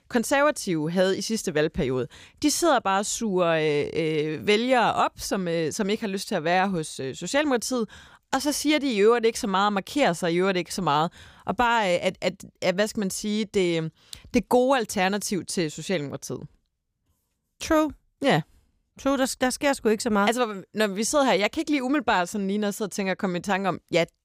konservative havde i sidste valgperiode. De sidder bare og suger øh, øh, vælgere op, som, øh, som ikke har lyst til at være hos øh, Socialdemokratiet. Og så siger de i øvrigt ikke så meget, og markerer sig i øvrigt ikke så meget. Og bare, at, at, at hvad skal man sige, det, det gode alternativ til Socialdemokratiet. True. Ja. True, der, sker, der sker sgu ikke så meget. Altså, når vi sidder her, jeg kan ikke lige umiddelbart sådan lige, og tænker og kommer i tanke om, ja,